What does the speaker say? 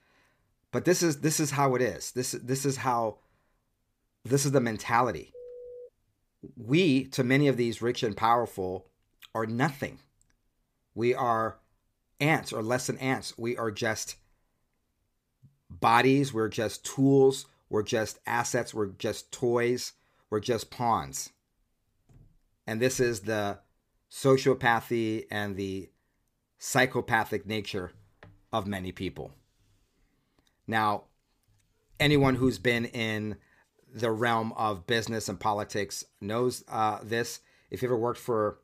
But this is this is how it is. this This is how this is the mentality. We, to many of these rich and powerful, are nothing. We are ants, or less than ants. We are just bodies. We're just tools. We're just assets. We're just toys. We're just pawns. And this is the. Sociopathy and the psychopathic nature of many people. Now, anyone who's been in the realm of business and politics knows uh, this. If you ever worked for